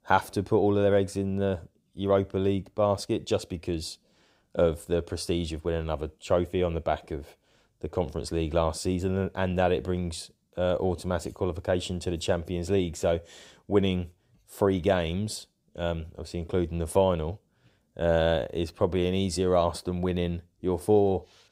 have to put all of their eggs in the Europa League basket, just because of the prestige of winning another trophy on the back of the Conference League last season, and that it brings uh, automatic qualification to the Champions League. So, winning three games. Um, obviously including the final, uh, is probably an easier ask than winning your four